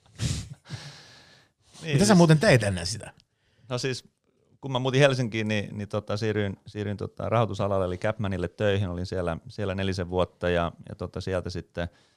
Mitä sä muuten teit ennen sitä? No siis, kun mä muutin Helsinkiin, niin, niin tota siirryin, siirryin tota rahoitusalalle eli Capmanille töihin, olin siellä, siellä nelisen vuotta ja, ja tota sieltä sitten